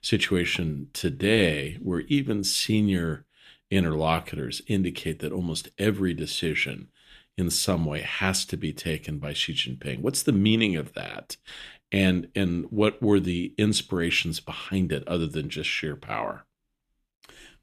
situation today where even senior interlocutors indicate that almost every decision in some way has to be taken by Xi Jinping. What's the meaning of that? And and what were the inspirations behind it other than just sheer power?